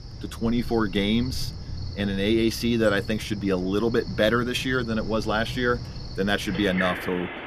to 24 games in an AAC that I think should be a little bit better this year than it was last year then that should be enough to